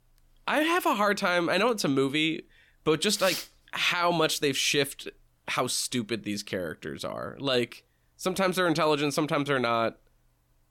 Um. I have a hard time. I know it's a movie, but just like how much they've shifted, how stupid these characters are. Like sometimes they're intelligent, sometimes they're not.